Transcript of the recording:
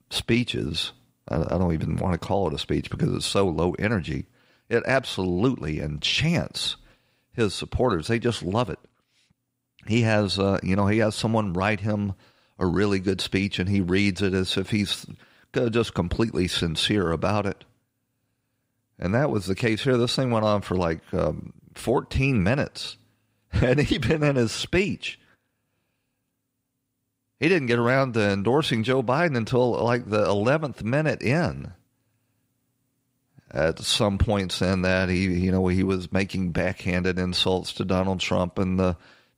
speeches. I don't even want to call it a speech because it's so low energy. It absolutely enchants his supporters. They just love it. He has, uh, you know, he has someone write him a really good speech and he reads it as if he's just completely sincere about it. And that was the case here. This thing went on for like um, 14 minutes, and he'd been in his speech. He didn't get around to endorsing Joe Biden until like the 11th minute in. At some points in that, he you know he was making backhanded insults to Donald Trump and the